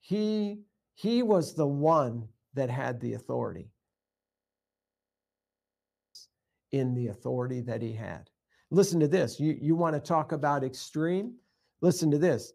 he was the one that had the authority compromise in the authority that he had listen to this you, you want to talk about extreme Listen to this.